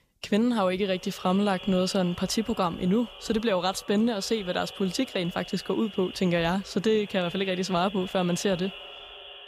Kvinden har jo ikke rigtig fremlagt noget sådan partiprogram endnu, så det bliver jo ret spændende at se, hvad deres rent faktisk går ud på, tænker jeg. Så det kan jeg i hvert fald ikke rigtig svare på, før man ser det.